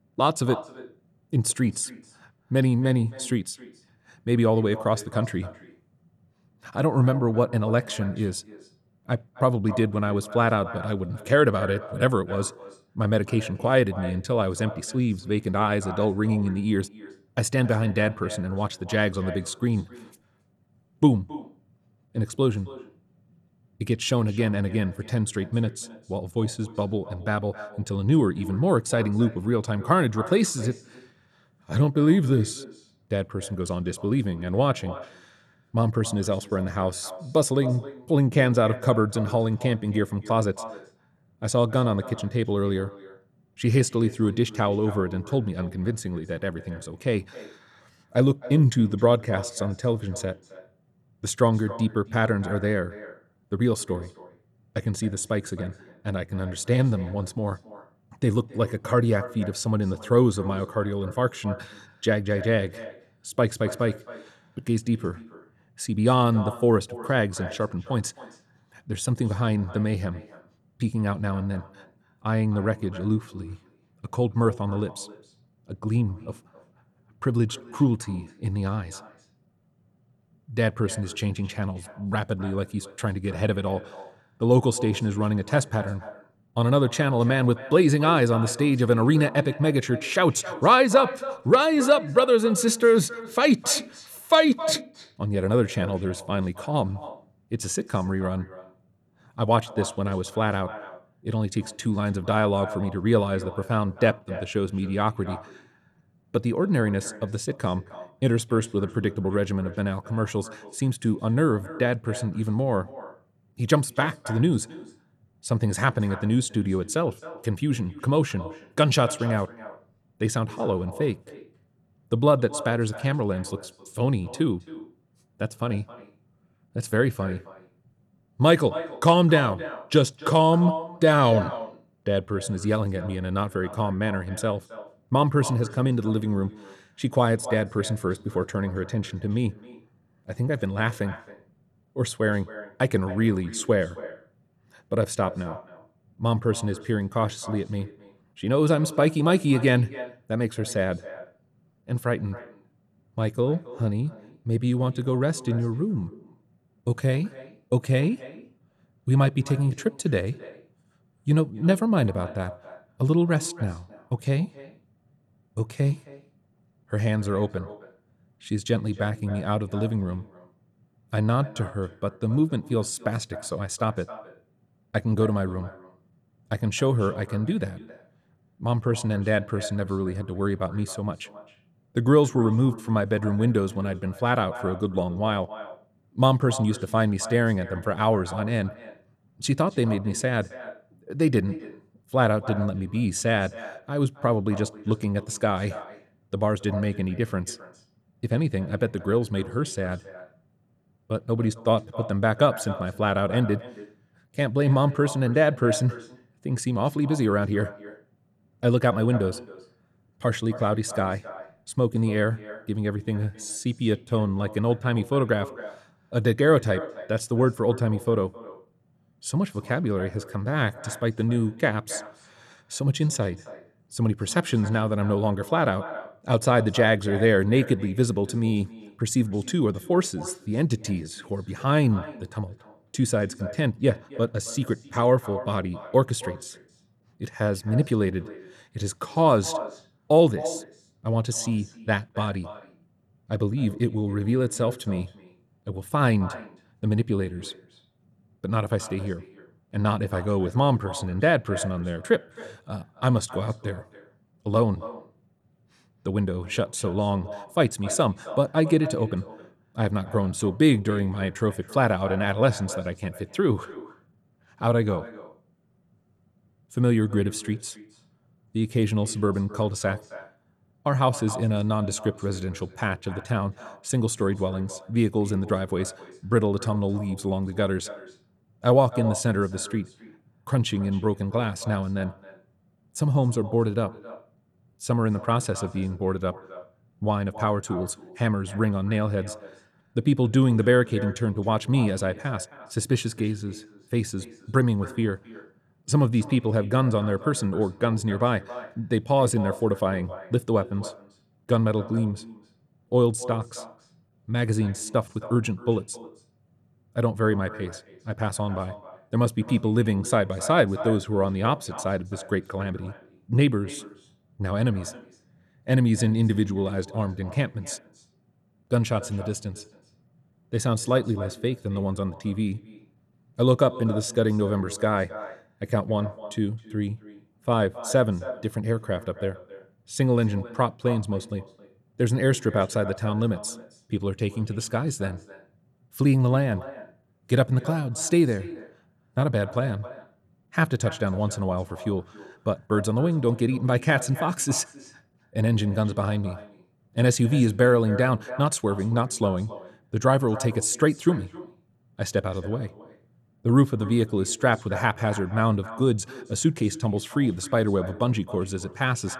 lots of it, in streets. Many, many streets. Maybe all the way across the country. I don't remember what an election is. I probably did when I was flat out, but I wouldn't have cared about it, whatever it was. My medication quieted me until I was empty sleeves, vacant eyes, a dull ringing in the ears. I stand behind dad person and watch the jags on the big screen. Boom. An explosion. It gets shown again and again for 10 straight minutes, while voices bubble and babble until a newer, even more exciting loop of real time carnage replaces it. I don't believe this. Dad person goes on disbelieving and watching. Mom person is elsewhere in the house, bustling, pulling cans out of cupboards, and hauling camping gear from closets. I saw a gun on the kitchen table earlier. She hastily threw a dish towel over it and told me unconvincingly that everything was okay. I look into the broadcasts on the television set. The stronger, deeper patterns are there. The real story. I can see the spikes again, and I can understand them once more. They look like a cardiac feed of someone in the throes of myocardial infarction. Jag, jag, jag. Spike, spike, spike. But gaze deeper. See beyond the forest of crags and sharpened points. There's something behind the mayhem, peeking out now and then, eyeing the wreckage aloofly. A cold mirth on the lips. A gleam of privileged cruelty in the eyes. Dead person is changing channels rapidly like he's trying to get ahead of it all. The local station is running a test pattern. On another channel, a man with blazing eyes on the stage of an arena epic megachurch shouts, Rise up! Rise up, brothers and sisters! Fight! Fight! On yet another channel, there's finally calm. It's a sitcom rerun. I watched this when I was flat out. It only takes two lines of dialogue for me to realize the profound depth of the show's mediocrity. But the ordinariness of the sitcom interspersed with a predictable regimen of banal commercials seems to unnerve dad person even more he jumps back to the news something's happening at the news studio itself confusion commotion gunshots ring out they sound hollow and fake the blood that spatters a camera lens looks phony too that's funny that's very funny michael calm down just calm down dad person is yelling at me in a not very calm manner himself mom person has come into the living room she quiets Dad person first before turning her attention to me. I think I've been laughing. Or swearing. I can really swear. But I've stopped now. Mom person is peering cautiously at me. She knows I'm Spiky Mikey again. That makes her sad. And frightened. Michael, honey, maybe you want to go rest in your room. Okay? Okay? We might be taking a trip today. You know, never mind about that. A little rest now, okay? Okay? Her hands are open. She's gently backing me out of the living room. I nod to her, but the movement feels spastic, so I stop it. I can go to my room. I can show her I can do that. Mom person and dad person never really had to worry about me so much. The grills were removed from my bedroom windows when I'd been flat out for a good long while. Mom person used to find me staring at them for hours on end. She thought they made me sad. They didn't. Flat out didn't let me be sad. I was probably just looking at the sky. The bars didn't make any difference. If anything, I bet the grills made her sad. But nobody's thought to put them back up since my flat out ended. Can't blame mom person and dad person. Things seem awfully busy around here. I look out my windows. Partially cloudy sky, smoke in the air, giving everything a sepia tone like an old timey photograph. A daguerreotype, that's the word for old timey photo. So much vocabulary has come back despite the new gaps. So much insight. So many perceptions now that I'm no longer flat out outside the jags are there nakedly visible to me perceivable too are the forces the entities who are behind the tumult two sides contend yeah but a secret powerful body orchestrates it has manipulated it has caused all this i want to see that body i believe it will reveal itself to me i will find the manipulators but not if i stay here and not if i go with mom person and dad person on their trip uh, i must go out there alone the window shut so long fights me some, but I get it to open. I have not grown so big during my atrophic flat out in adolescence that I can't fit through. Out I go. Familiar grid of streets, the occasional suburban cul de sac. Our house is in a nondescript residential patch of the town single story dwellings, vehicles in the driveways, brittle autumnal leaves along the gutters. I walk in the center of the street, crunching in broken glass now and then. Some homes are boarded up some are in the process of being boarded up. whine of power tools. hammers ring on nail heads. the people doing the barricading turn to watch me as i pass. suspicious gazes. faces brimming with fear. some of these people have guns on their person or guns nearby. they pause in their fortifying. lift the weapons. gunmetal gleams. oiled stocks. magazines stuffed with urgent bullets. i don't vary my pace. i pass on by. there must be people living side by side with those who are on the opposite side of this great calamity. neighbors. Now, enemies. Enemies in individualized armed encampments. Gunshots in the distance. They sound slightly less fake than the ones on the TV. I look up into the scudding November sky. I count one, two, three, five, seven different aircraft up there. Single engine prop planes, mostly. There's an airstrip outside the town limits. People are taking to the skies then. Fleeing the land. Get up in the clouds, stay there. Not a bad plan. Have to touch down once in a while for fuel but birds on the wing don't get eaten by cats and foxes an engine guns behind me an suv is barreling down not swerving not slowing the driver will take it straight through me i step out of the way the roof of the vehicle is strapped with a haphazard mound of goods a suitcase tumbles free of the spiderweb of bungee cords as it passes